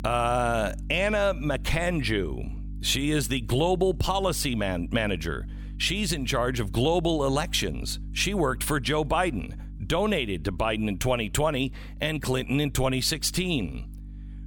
Uh Anna McCanju. she is the global policy Man- manager. She's in charge of global elections. She worked for Joe Biden, donated to Biden in 2020 and Clinton in 2016.